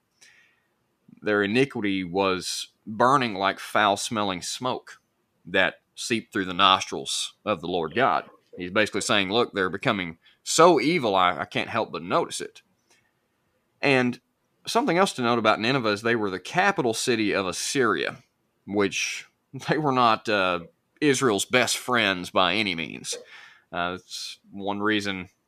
Their iniquity was burning like foul smelling smoke that seeped through the nostrils of the Lord God. He's basically saying, Look, they're becoming so evil, I, I can't help but notice it. And something else to note about Nineveh is they were the capital city of Assyria, which they were not. Uh, Israel's best friends by any means. Uh, that's one reason